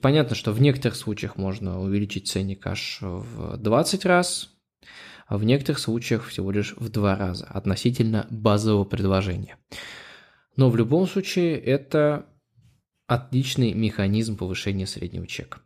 понятно, что в некоторых случаях можно увеличить ценник аж в 20 раз, а в некоторых случаях всего лишь в 2 раза относительно базового предложения. Но в любом случае это отличный механизм повышения среднего чека.